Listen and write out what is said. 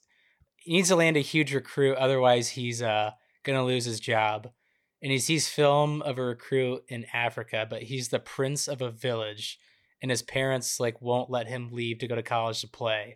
He needs to land a huge recruit, otherwise he's uh, gonna lose his job. And he sees film of a recruit in Africa, but he's the prince of a village, and his parents like won't let him leave to go to college to play.